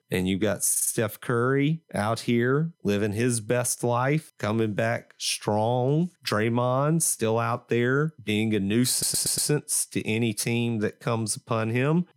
And you've got Steph Curry out here living his best life, coming back strong. Draymond still out there being a nuisance to any team that comes upon him.